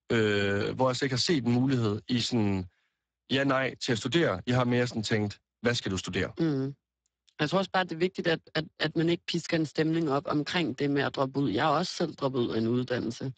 Øh, hvor jeg så ikke har set en mulighed i sådan, ja, nej, til at studere. Jeg har mere sådan tænkt, hvad skal du studere? Mm. Jeg tror også bare, at det er vigtigt, at, at, at man ikke pisker en stemning op omkring det med at droppe ud. Jeg har også selv droppet ud af en uddannelse.